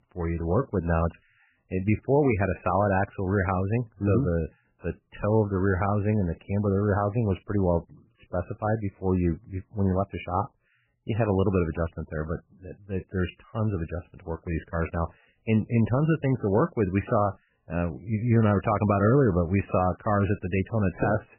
for you to work with now. It's it, before we had a solid axle rear housing, so mm-hmm. the the toe of the rear housing and the camber of the rear housing was pretty well specified before you when you left the shop. You had a little bit of adjustment there, but that th- there's tons of adjustment to work with these cars now, and in tons of things to work with. We saw. Uh, you, you and I were talking about earlier, but we saw cars at the Daytona test